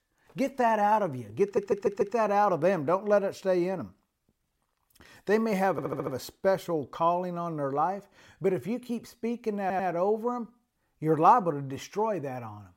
Get that out of you. Get that out of them. Don't let it stay in them. They may have a special calling on their life, but if you keep speaking that over them, you're liable to destroy that on them.